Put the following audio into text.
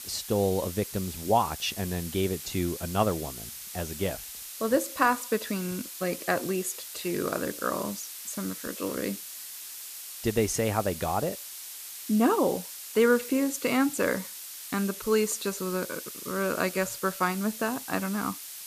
stole a victim's watch and then gave it to another woman as a gift. Well, this passed between like at least two other girls. Some of her jewelry. Did they say how they got it? No, they refused to answer and the police just was. Uh, i guess were fine with that i don't know